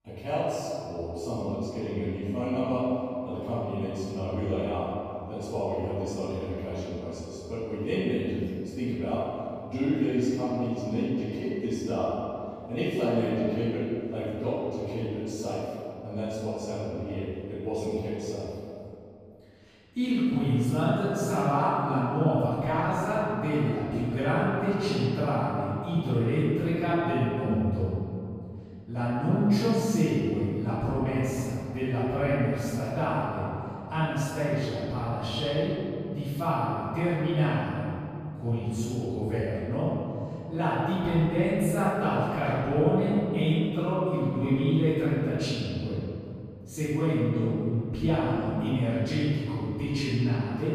accounts or someone that's getting a new phone number, uh, the company needs to know who they are. That's why we have this identification process. But we then need to th- think about do these companies need to keep this data? And if they need to keep it, they've got to keep it safe. And that's what's happened here. It wasn't kept safe. Il Queensland sarà la nuova casa della più grande centrale idroelettrica del mondo. L'annuncio segue la promessa della Premier statale Anastasia Palaszczuk di fare terminare con il suo governo la dipendenza dal carbone entro il 2035. Seguendo un piano energetico decennale